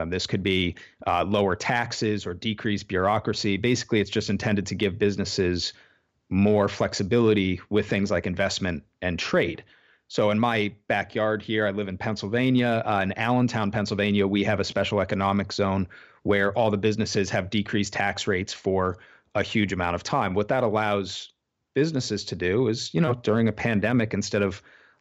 This could be uh, lower taxes or decreased bureaucracy. Basically, it's just intended to give businesses more flexibility with things like investment and trade. So, in my backyard here, I live in Pennsylvania, uh, in Allentown, Pennsylvania. We have a special economic zone where all the businesses have decreased tax rates for a huge amount of time. What that allows businesses to do is, you know, during a pandemic, instead of